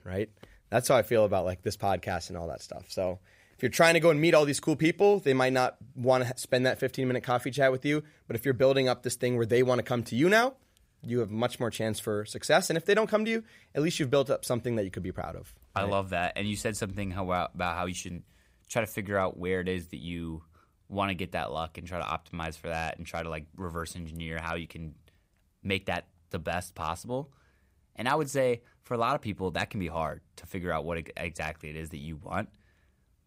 right that's how i feel about like this podcast and all that stuff so if you're trying to go and meet all these cool people they might not want to spend that 15 minute coffee chat with you but if you're building up this thing where they want to come to you now you have much more chance for success and if they don't come to you at least you've built up something that you could be proud of right? i love that and you said something about how you shouldn't try to figure out where it is that you want to get that luck and try to optimize for that and try to like reverse engineer how you can make that the best possible and i would say for a lot of people that can be hard to figure out what exactly it is that you want